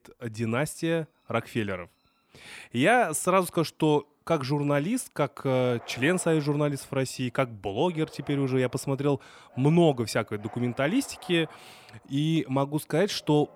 династия Рокфеллеров. Я сразу скажу, что как журналист, как член Союза журналистов России, как блогер теперь уже, я посмотрел много всякой документалистики и могу сказать, что